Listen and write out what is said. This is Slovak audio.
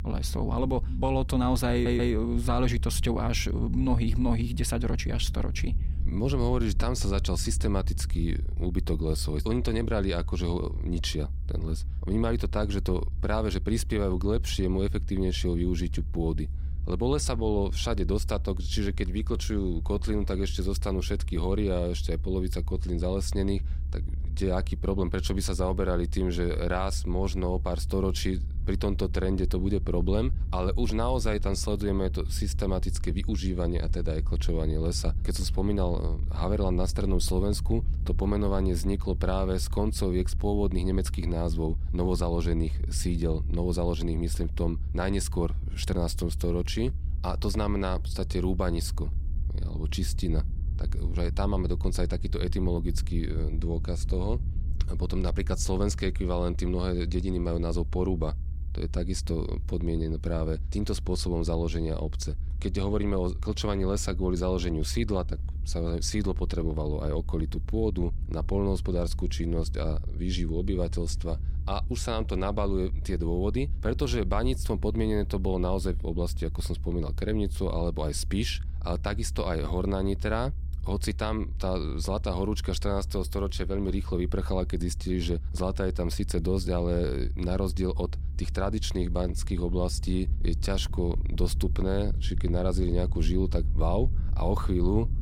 lesov. Alebo bolo to naozaj záležitosťou až mnohých, mnohých desaťročí až storočí? Môžem hovoriť, že tam sa začal systematický úbytok lesov. Oni to nebrali ako, že ho ničia ten les. Oni mali to tak, že to práve že prispievajú k lepšiemu, efektívnejšiemu využitiu pôdy. Lebo lesa bolo všade dostatok, čiže keď vyklčujú kotlinu, tak ešte zostanú všetky hory a ešte aj polovica kotlin zalesnených tak kde je aký problém, prečo by sa zaoberali tým, že raz možno o pár storočí pri tomto trende to bude problém, ale už naozaj tam sledujeme to systematické využívanie a teda aj klčovanie lesa. Keď som spomínal Haverland na strednom Slovensku, to pomenovanie vzniklo práve z koncoviek z pôvodných nemeckých názvov novozaložených sídel, novozaložených myslím v tom najneskôr v 14. storočí a to znamená v podstate rúbanisko alebo čistina tak už aj tam máme dokonca aj takýto etymologický dôkaz toho. A potom napríklad slovenské ekvivalenty mnohé dediny majú názov Porúba. To je takisto podmienené práve týmto spôsobom založenia obce. Keď hovoríme o klčovaní lesa kvôli založeniu sídla, tak sa sídlo potrebovalo aj okolitú pôdu, na polnohospodárskú činnosť a výživu obyvateľstva. A už sa nám to nabaluje tie dôvody, pretože baníctvom podmienené to bolo naozaj v oblasti, ako som spomínal, Kremnicu alebo aj Spiš, ale takisto aj Horná Nitra, hoci tam tá zlatá horúčka 14. storočia veľmi rýchlo vyprchala, keď zistili, že zlata je tam síce dosť, ale na rozdiel od tých tradičných banských oblastí je ťažko dostupné, či keď narazili nejakú žilu, tak wow, a o chvíľu